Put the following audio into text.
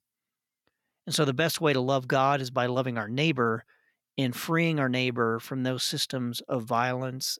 And so the best way to love God is by loving our neighbor and freeing our neighbor from those systems of violence